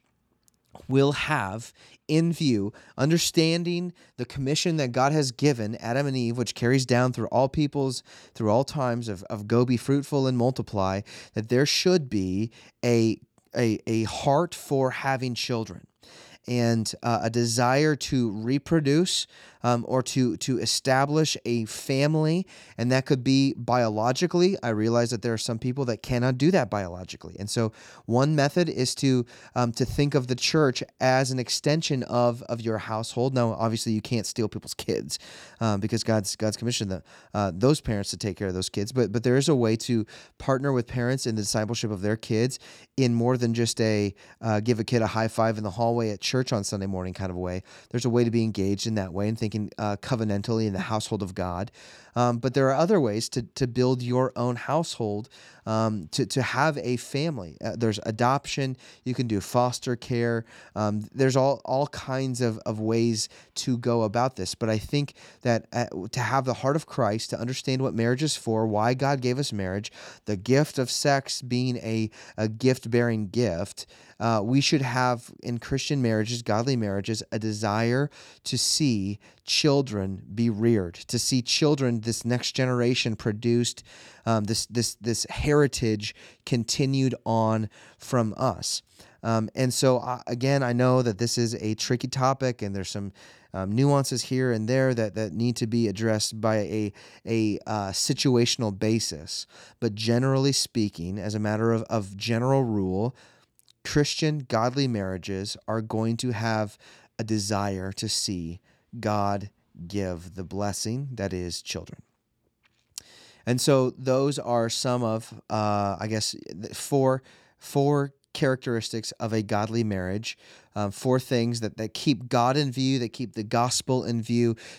will have in view understanding the commission that god has given adam and eve which carries down through all peoples through all times of, of go be fruitful and multiply that there should be a, a, a heart for having children and uh, a desire to reproduce um, or to to establish a family, and that could be biologically. I realize that there are some people that cannot do that biologically, and so one method is to um, to think of the church as an extension of of your household. Now, obviously, you can't steal people's kids uh, because God's God's commissioned the, uh those parents to take care of those kids. But but there is a way to partner with parents in the discipleship of their kids in more than just a uh, give a kid a high five in the hallway at church. On Sunday morning, kind of a way. There's a way to be engaged in that way and thinking uh, covenantally in the household of God. Um, but there are other ways to, to build your own household, um, to to have a family. Uh, there's adoption. You can do foster care. Um, there's all all kinds of, of ways to go about this. But I think that uh, to have the heart of Christ, to understand what marriage is for, why God gave us marriage, the gift of sex being a, a gift-bearing gift bearing uh, gift, we should have in Christian marriage godly marriages a desire to see children be reared to see children this next generation produced um, this this this heritage continued on from us um, and so uh, again i know that this is a tricky topic and there's some um, nuances here and there that that need to be addressed by a a uh, situational basis but generally speaking as a matter of of general rule Christian, godly marriages are going to have a desire to see God give the blessing that is children, and so those are some of, uh, I guess, four, four characteristics of a godly marriage. Um, four things that, that keep god in view, that keep the gospel in view,